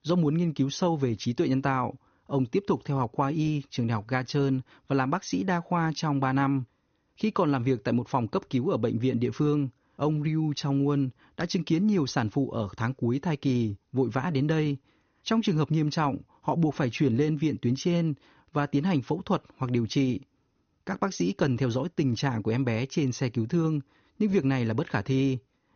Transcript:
do muốn nghiên cứu sâu về trí tuệ nhân tạo. Ông tiếp tục theo học khoa y, trường đại học Gachon và làm bác sĩ đa khoa trong 3 năm. Khi còn làm việc tại một phòng cấp cứu ở bệnh viện địa phương, ông Ryu Chang-won đã chứng kiến nhiều sản phụ ở tháng cuối thai kỳ vội vã đến đây. Trong trường hợp nghiêm trọng, họ buộc phải chuyển lên viện tuyến trên và tiến hành phẫu thuật hoặc điều trị. Các bác sĩ cần theo dõi tình trạng của em bé trên xe cứu thương, nhưng việc này là bất khả thi